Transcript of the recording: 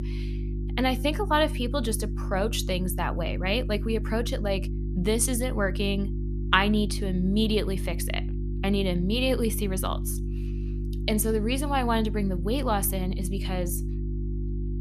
and i think a lot of people just approach things that way right like we approach it like this isn't working i need to immediately fix it i need to immediately see results and so, the reason why I wanted to bring the weight loss in is because